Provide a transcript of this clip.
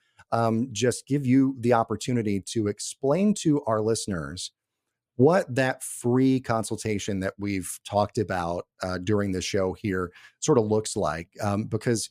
um, just give you the opportunity to explain to our listeners what that free consultation that we've talked about, uh, during the show here sort of looks like, um, because,